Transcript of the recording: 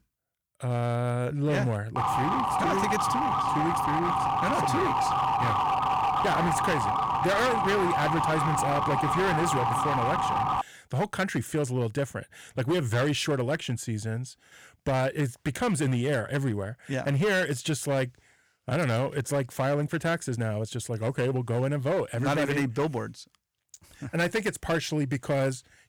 Uh, a little yeah. more, like three weeks? No, weeks? I think it's two weeks. Two weeks, three weeks? No, no, so two much. weeks. Yeah. Yeah, I mean, it's crazy. There aren't really advertisements up. Like, if you're in Israel before an election, the whole country feels a little different. Like, we have very short election seasons, but it becomes in the air everywhere. Yeah. And here, it's just like, I don't know, it's like filing for taxes now. It's just like, okay, we'll go in and vote. Everybody... Not even any billboards. And I think it's partially because,